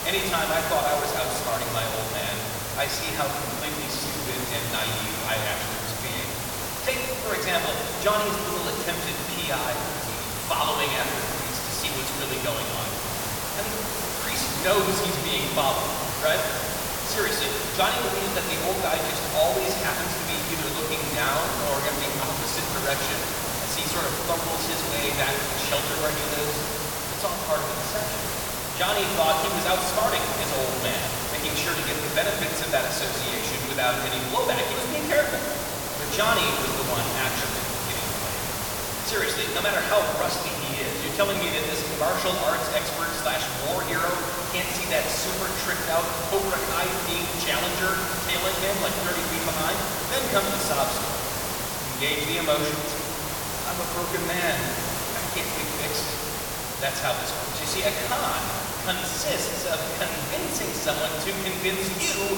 anytime I thought I was outsmarting my old man, I see how completely stupid and naive I actually was being. Take, for example, Johnny's little attempted PI routine, following after Crease to see what's really going on. I mean, Crease knows he's being followed, right? Seriously, Johnny believes that the old guy just always happens to be either looking down or in the opposite direction as he sort of fumbles his way back to the shelter where he lives. It's all part of the deception. Johnny thought he was outsmarting his old man, making sure to get the benefits of that association without any blowback. He was being careful. But Johnny was the one actually getting played. Seriously, no matter how rusty he is, you're telling me that this martial arts expert slash war hero can't see that super tricked out Cobra Kai themed challenger tailing him like 30 feet behind? Then comes the sob story. Engage the emotions. I'm a broken man. I can't be fixed. That's how this works. You see, a con consists of convincing someone to convince you